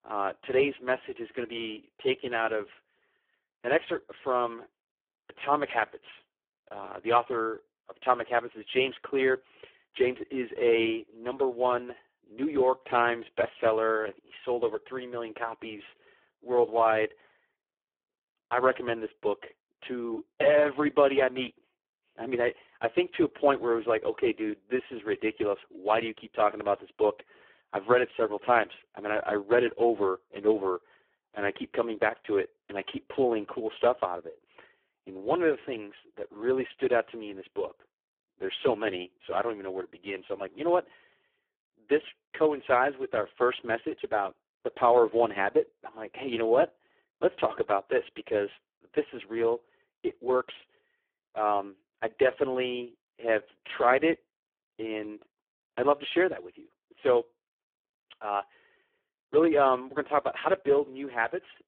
today's message is going to be taken out of an excerpt from Atomic Habits. Uh, the author. Of Atomic Habits is James Clear. James is a number one New York Times bestseller. He sold over 3 million copies worldwide. I recommend this book to everybody I meet. I mean, I, I think to a point where it was like, okay, dude, this is ridiculous. Why do you keep talking about this book? I've read it several times. I mean, I, I read it over and over, and I keep coming back to it and I keep pulling cool stuff out of it. And one of the things that really stood out to me in this book, there's so many, so I don't even know where to begin. So I'm like, you know what? This coincides with our first message about the power of one habit. I'm like, hey, you know what? Let's talk about this because this is real. It works. Um, I definitely have tried it and I'd love to share that with you. So, uh, really, um, we're going to talk about how to build new habits